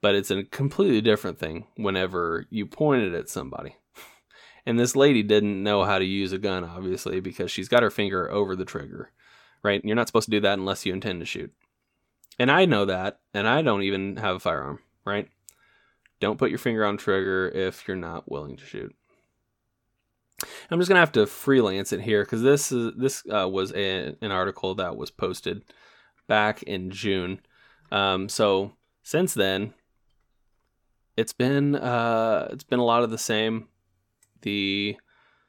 but it's a completely different thing whenever you pointed at somebody. and this lady didn't know how to use a gun, obviously, because she's got her finger over the trigger, right? And you're not supposed to do that unless you intend to shoot. And I know that, and I don't even have a firearm, right? Don't put your finger on trigger if you're not willing to shoot. I'm just gonna have to freelance it here because this is, this uh, was a, an article that was posted back in June. Um, so since then, it's been uh, it's been a lot of the same. The